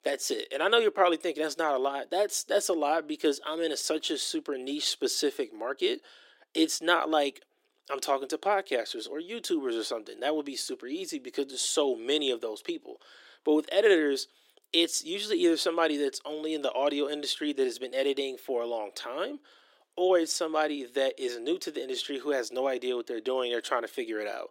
That's it. And I know you're probably thinking that's not a lot. That's that's a lot because I'm in a, such a super niche specific market. It's not like I'm talking to podcasters or YouTubers or something. That would be super easy because there's so many of those people. But with editors, it's usually either somebody that's only in the audio industry that has been editing for a long time, or it's somebody that is new to the industry who has no idea what they're doing. They're trying to figure it